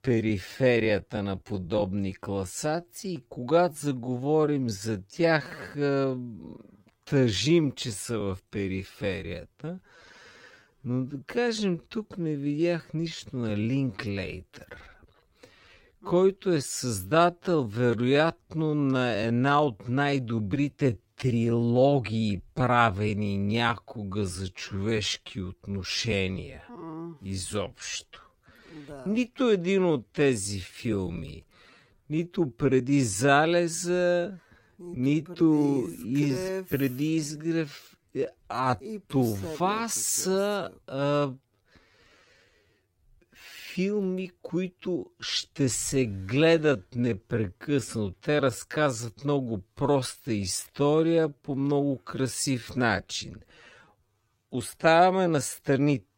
периферията на подобни класации и когато заговорим за тях, тъжим, че са в периферията. Но да кажем, тук не видях нищо на Линк Лейтер, mm. който е създател, вероятно, на една от най-добрите трилогии, правени някога за човешки отношения. Mm. Изобщо. Да. Нито един от тези филми. Нито преди залеза, нито, нито преди, изгрев, из, преди изгрев. А и това себе, са... Към. Филми, които ще се гледат непрекъснато, те разказват много проста история по много красив начин, оставаме на страни